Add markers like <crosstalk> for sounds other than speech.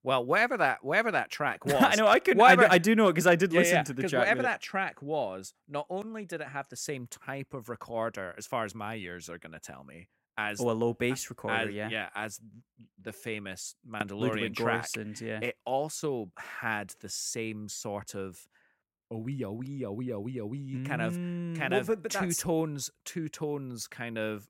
Well, whatever that whatever that track was, <laughs> I know I could. Whatever, I, I do know it because I did yeah, listen yeah. to the track, whatever right? that track was. Not only did it have the same type of recorder, as far as my ears are going to tell me. As, oh, a low bass a, recorder, as, yeah, yeah, as the famous Mandalorian track. Gorsand, yeah, It also had the same sort of a wee, a wee, a wee, a wee, a mm. wee kind of, kind well, of but, but two that's... tones, two tones kind of